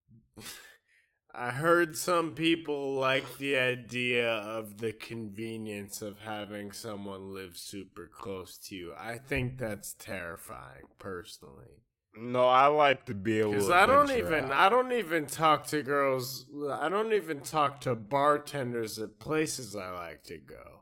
I heard some people like the idea of the convenience of having someone live super close to you. I think that's terrifying personally. No, I like to be able to i don't even out. I don't even talk to girls I don't even talk to bartenders at places I like to go